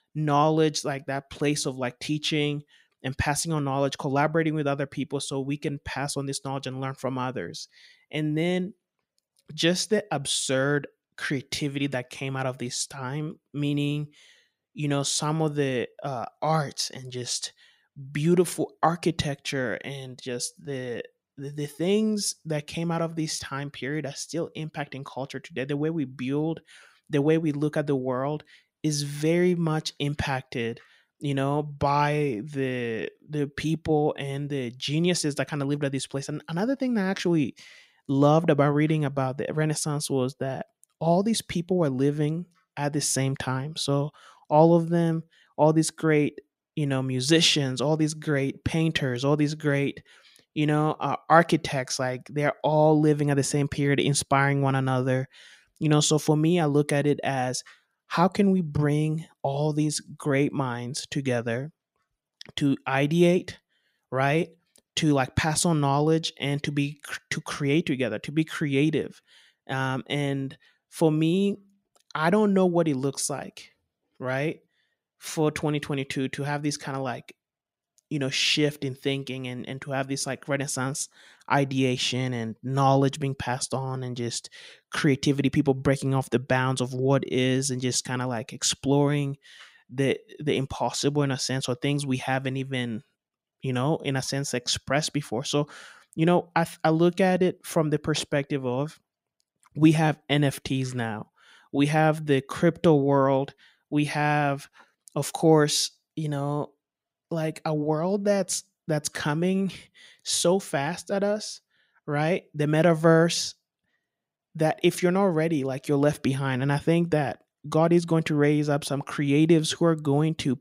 knowledge like that place of like teaching and passing on knowledge collaborating with other people so we can pass on this knowledge and learn from others and then just the absurd creativity that came out of this time meaning you know some of the uh, arts and just beautiful architecture and just the, the the things that came out of this time period are still impacting culture today. The way we build, the way we look at the world is very much impacted, you know, by the the people and the geniuses that kind of lived at this place. And another thing that I actually loved about reading about the Renaissance was that all these people were living at the same time. So all of them, all these great you know, musicians, all these great painters, all these great, you know, uh, architects, like they're all living at the same period, inspiring one another, you know. So for me, I look at it as how can we bring all these great minds together to ideate, right? To like pass on knowledge and to be, to create together, to be creative. Um, and for me, I don't know what it looks like, right? for twenty twenty two to have this kind of like you know shift in thinking and, and to have this like renaissance ideation and knowledge being passed on and just creativity, people breaking off the bounds of what is and just kinda of like exploring the the impossible in a sense or things we haven't even, you know, in a sense expressed before. So, you know, I I look at it from the perspective of we have NFTs now. We have the crypto world. We have of course you know like a world that's that's coming so fast at us right the metaverse that if you're not ready like you're left behind and i think that god is going to raise up some creatives who are going to